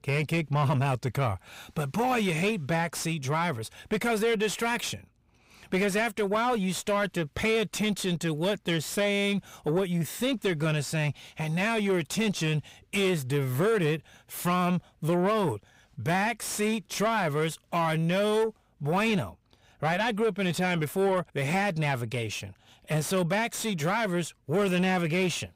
Can't kick mom out the car. But boy, you hate backseat drivers because they're a distraction. Because after a while, you start to pay attention to what they're saying or what you think they're going to say, and now your attention is diverted from the road. Backseat drivers are no bueno, right? I grew up in a time before they had navigation. And so backseat drivers were the navigation.